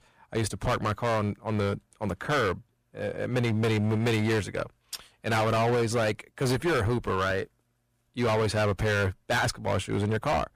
i used to park my car on, on, the, on the curb uh, many many many years ago and i would always like because if you're a hooper right you always have a pair of basketball shoes in your car,